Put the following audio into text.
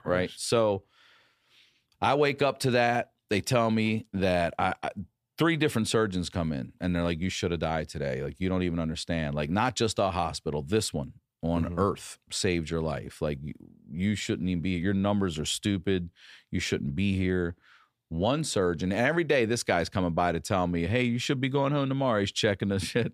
right? So I wake up to that they tell me that I, I, three different surgeons come in and they're like you should have died today like you don't even understand like not just a hospital this one on mm-hmm. earth saved your life like you, you shouldn't even be your numbers are stupid you shouldn't be here one surgeon and every day this guy's coming by to tell me hey you should be going home tomorrow he's checking the shit